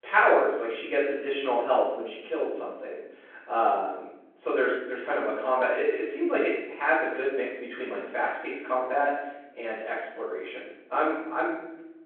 powers like she gets additional health when she kills something um, so there's there's kind of a combat it, it seems like it has a good mix between like fast-paced combat and exploration i'm i'm